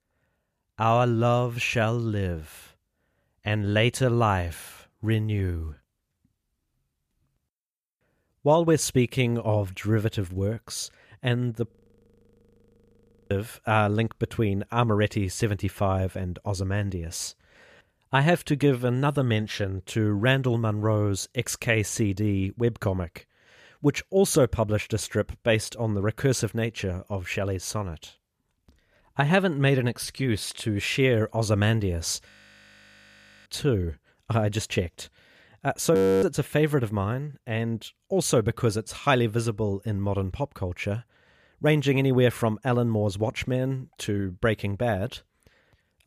our love shall live, and later life renew while we're speaking of derivative works. And the probable, figurative, uh, link between Amoretti 75 and Ozymandias. I have to give another mention to Randall Munro's XKCD webcomic, which also published a strip based on the recursive nature of Shelley's sonnet. I haven't made an excuse to share Ozymandias episode two, I just checked. Uh, So, because it's a favorite of mine, and also because it's highly visible in modern pop culture, ranging anywhere from Alan Moore's Watchmen to Breaking Bad,